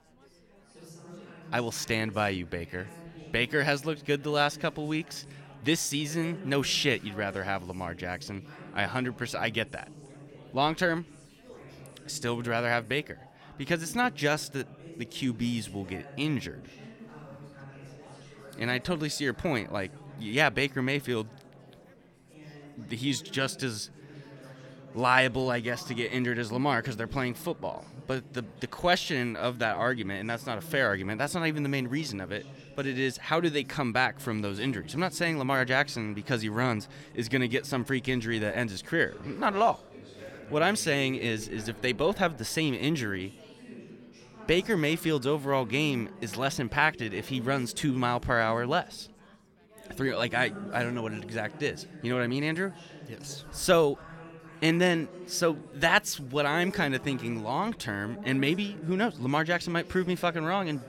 I will stand by you, Baker. Baker has looked good the last couple weeks. This season, no shit, you'd rather have Lamar Jackson. I hundred percent, I get that. Long term, still would rather have Baker because it's not just that the QBs will get injured. And I totally see your point. Like, yeah, Baker Mayfield, he's just as. Liable, I guess, to get injured as Lamar because they're playing football. But the, the question of that argument, and that's not a fair argument, that's not even the main reason of it, but it is how do they come back from those injuries? I'm not saying Lamar Jackson, because he runs, is going to get some freak injury that ends his career. Not at all. What I'm saying is is if they both have the same injury, Baker Mayfield's overall game is less impacted if he runs two mile per hour less. Three, like, I, I don't know what it exact is. You know what I mean, Andrew? Yes. So. And then, so that's what I'm kind of thinking long term. And maybe, who knows, Lamar Jackson might prove me fucking wrong and